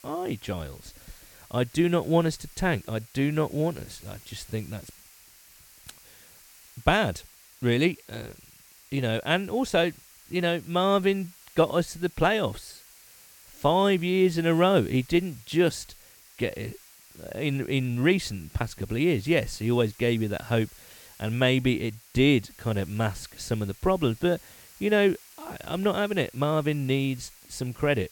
I, Giles. I do not want us to tank. I do not want us. I just think that's bad, really. Uh, you know, and also, you know, Marvin Got us to the playoffs five years in a row. He didn't just get it in, in recent past couple of years. Yes, he always gave you that hope, and maybe it did kind of mask some of the problems. But, you know, I, I'm not having it. Marvin needs some credit